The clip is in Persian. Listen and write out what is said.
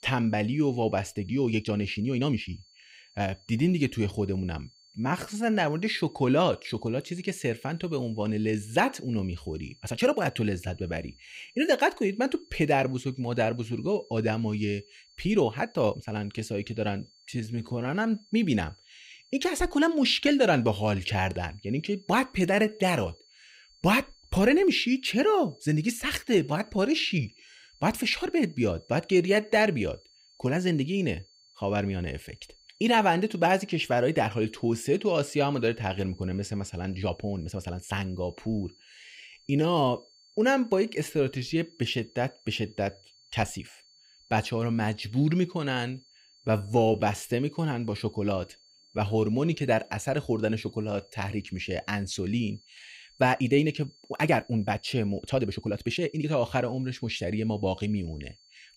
تنبلی و وابستگی و یک جانشینی و اینا میشی دیدین دیگه توی خودمونم مخصوصا در مورد شکلات شکلات چیزی که صرفا تو به عنوان لذت اونو میخوری اصلا چرا باید تو لذت ببری اینو دقت کنید من تو پدر بزرگ مادر بزرگا و آدمای پیرو حتی مثلا کسایی که دارن چیز میکنن هم میبینم اینکه اصلا کلا مشکل دارن به حال کردن یعنی این که باید پدرت دراد باید پاره نمیشی چرا زندگی سخته باید پاره شی باید فشار بهت بیاد باید گریت در بیاد کلا زندگی اینه خاورمیانه افکت این رونده تو بعضی کشورهایی در حال توسعه تو آسیا هما داره تغییر میکنه مثل مثلا ژاپن مثل مثلا سنگاپور اینا اونم با یک استراتژی شدت به شدت کسیف بچه ها رو مجبور میکنن و وابسته میکنن با شکلات و هورمونی که در اثر خوردن شکلات تحریک میشه انسولین و ایده اینه که اگر اون بچه معتاد به شکلات بشه این دیگه تا آخر عمرش مشتری ما باقی میمونه